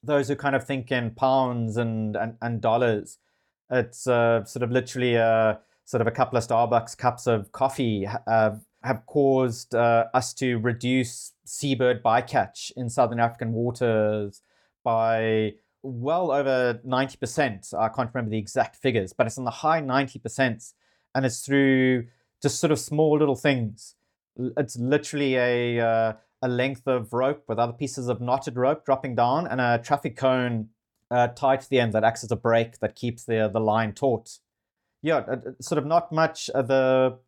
those who kind of think in pounds and, and and dollars, it's uh, sort of literally a sort of a couple of Starbucks cups of coffee have, have caused uh, us to reduce seabird bycatch in Southern African waters by. Well over ninety percent. I can't remember the exact figures, but it's in the high ninety percent, and it's through just sort of small little things. It's literally a uh, a length of rope with other pieces of knotted rope dropping down, and a traffic cone uh, tied to the end that acts as a brake that keeps the the line taut. Yeah, sort of not much. of The